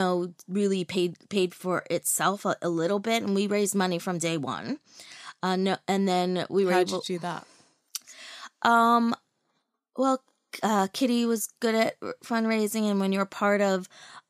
really paid paid for itself a, a little bit. And we raised money from day one. Uh, no, and then we were How'd able to do that? Um, well, uh, Kitty was good at fundraising, and when you're a part of